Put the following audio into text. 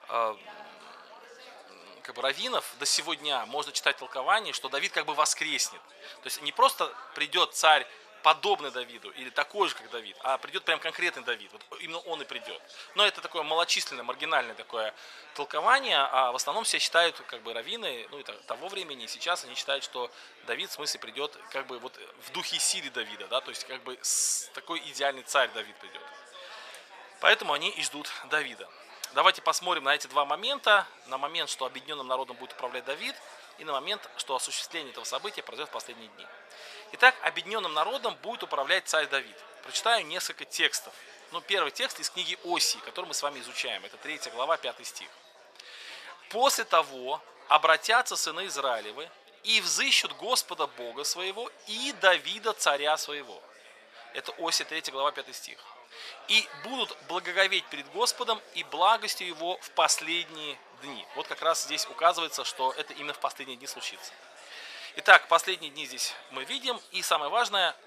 как бы раввинов до сегодня можно читать толкование, что Давид как бы воскреснет. То есть не просто придет царь подобный Давиду или такой же, как Давид, а придет прям конкретный Давид. Вот именно он и придет. Но это такое малочисленное, маргинальное такое толкование, а в основном все считают как бы раввины, ну и того времени, и сейчас они считают, что Давид в смысле придет как бы вот в духе силы Давида, да, то есть как бы такой идеальный царь Давид придет. Поэтому они и ждут Давида давайте посмотрим на эти два момента. На момент, что объединенным народом будет управлять Давид. И на момент, что осуществление этого события произойдет в последние дни. Итак, объединенным народом будет управлять царь Давид. Прочитаю несколько текстов. Ну, первый текст из книги Оси, который мы с вами изучаем. Это 3 глава, 5 стих. «После того обратятся сыны Израилевы и взыщут Господа Бога своего и Давида царя своего». Это Оси, 3 глава, 5 стих. «И будут благоговеть перед Господом и благостью его в последние дни». Вот как раз здесь указывается, что это именно в последние дни случится. Итак, последние дни здесь мы видим, и самое важное,